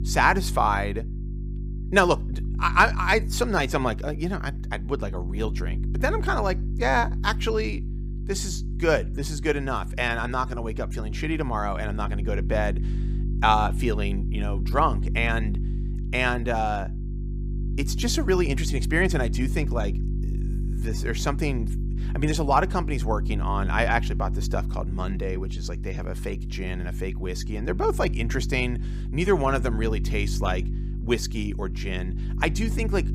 satisfied. Now look, I, I some nights I'm like, you know, I, I would like a real drink, but then I'm kind of like, yeah, actually this is good. This is good enough. And I'm not going to wake up feeling shitty tomorrow. And I'm not going to go to bed, uh, feeling, you know, drunk and, and, uh, it's just a really interesting experience and i do think like this there's something i mean there's a lot of companies working on i actually bought this stuff called monday which is like they have a fake gin and a fake whiskey and they're both like interesting neither one of them really tastes like whiskey or gin i do think like